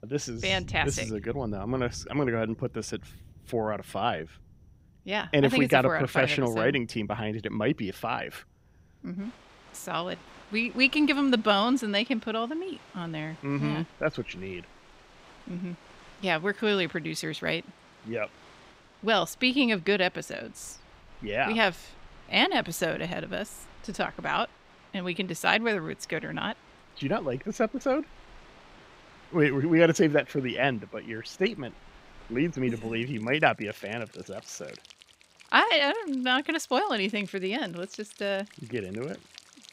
this is fantastic this is a good one though i'm gonna i'm gonna go ahead and put this at four out of five yeah and I if we got a, a professional writing team behind it it might be a five mm-hmm. solid we, we can give them the bones and they can put all the meat on there mm-hmm. yeah. that's what you need Mm-hmm. yeah we're clearly producers right yep well speaking of good episodes yeah, we have an episode ahead of us to talk about and we can decide whether it's good or not do you not like this episode wait we, we gotta save that for the end but your statement leads me to believe you might not be a fan of this episode I, I'm not gonna spoil anything for the end. Let's just uh get into it.